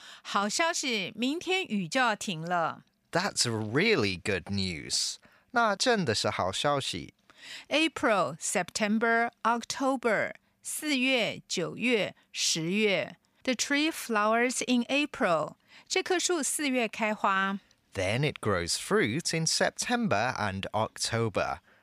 好消息, That's really good news. April, September, October. 4月, 9月, the tree flowers in April. Then it grows fruit in September and October.